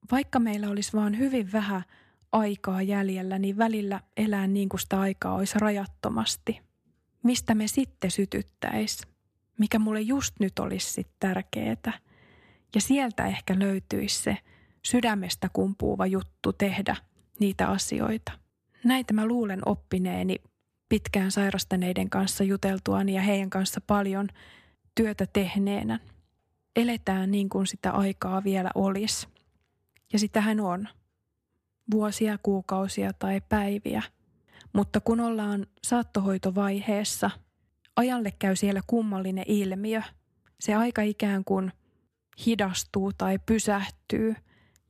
vaikka meillä olisi vain hyvin vähän aikaa jäljellä, niin välillä elää niin kuin sitä aikaa olisi rajattomasti. Mistä me sitten sytyttäis? Mikä mulle just nyt olisi sitten tärkeää? Ja sieltä ehkä löytyisi se, Sydämestä kumpuuva juttu tehdä niitä asioita. Näitä mä luulen oppineeni pitkään sairastaneiden kanssa juteltuaan ja heidän kanssa paljon työtä tehneenä. Eletään niin kuin sitä aikaa vielä olisi. Ja sitähän on. Vuosia, kuukausia tai päiviä. Mutta kun ollaan saattohoitovaiheessa, ajalle käy siellä kummallinen ilmiö. Se aika ikään kuin hidastuu tai pysähtyy.